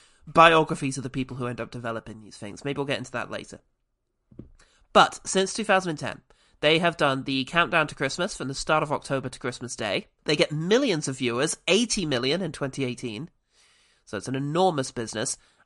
biographies of the people who end up developing these things. Maybe we'll get into that later. But since 2010, they have done the countdown to Christmas from the start of October to Christmas Day. They get millions of viewers, 80 million in 2018. So, it's an enormous business.